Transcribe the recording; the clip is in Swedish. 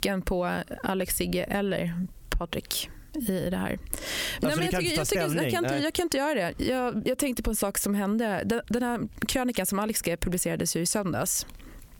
på Alex, Sigge eller Patrick. Jag kan inte göra det. Jag, jag tänkte på en sak som hände. Den, den här krönikan som Alex skrev publicerades ju i söndags.